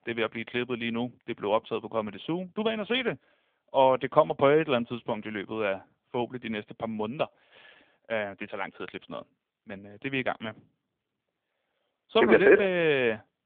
Det vil jeg blive klippet lige nu. Det blev optaget på Comedy Zoo. Du var inde og se det, og det kommer på et eller andet tidspunkt i løbet af forhåbentlig de næste par måneder. Det tager lang tid at klippe sådan noget, men det er vi i gang med. Så det det øh,